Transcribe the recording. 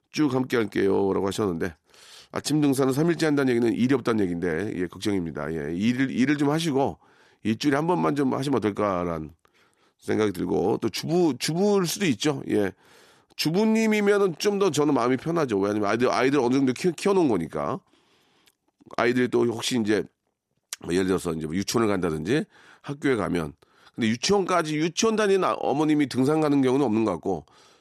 쭉 함께 할게요. 라고 하셨는데. 아침 등산은 (3일째) 한다는 얘기는 일이 없다는 얘기인데 예 걱정입니다 예 일을 일을 좀 하시고 일주일에한번만좀 하시면 어떨까라는 생각이 들고 또 주부 주부일 수도 있죠 예 주부님이면은 좀더 저는 마음이 편하죠 왜냐하면 아이들 아이들 어느 정도 키워 놓은 거니까 아이들이 또 혹시 이제 예를 들어서 이제 유치원을 간다든지 학교에 가면 근데 유치원까지 유치원 다니는 어머님이 등산 가는 경우는 없는 것 같고